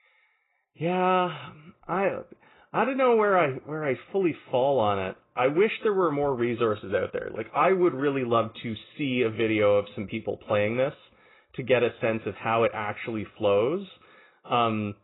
Yeah, I I don't know where I where I fully fall on it. I wish there were more resources out there. Like I would really love to see a video of some people playing this to get a sense of how it actually flows. Um